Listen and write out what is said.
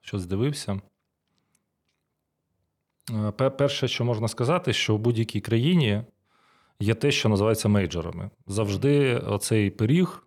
щось дивився. Перше, що можна сказати, що в будь-якій країні є те, що називається мейджерами. Завжди оцей пиріг,